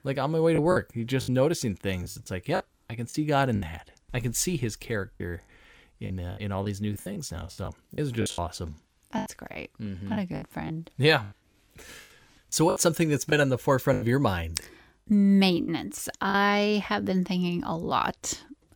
like on my way to work you just noticing things it's like yep i can see god in that I can see his character in uh, in all these new things now so it is just awesome That's great. Mm-hmm. What a good friend. Yeah. So what's something that's been on the forefront of your mind? Maintenance. I have been thinking a lot